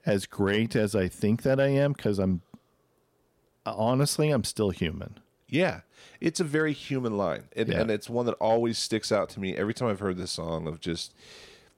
as great as i think that i am because i'm honestly i'm still human yeah it's a very human line and, yeah. and it's one that always sticks out to me every time i've heard this song of just